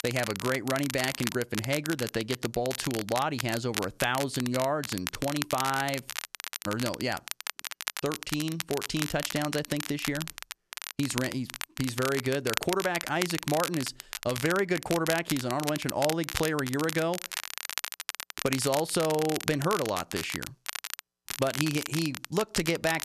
They have a great running back in Griffin Hager that they get the ball to a lot. He has over 1,000 yards and 25, or no, yeah, 13, 14 touchdowns, I think, this year. He's re- he's he's very good. Their quarterback, Isaac Martin, is a very good quarterback. He's an honorable mention All League player a year ago, but he's also been hurt a lot this year. But he, he looked to get back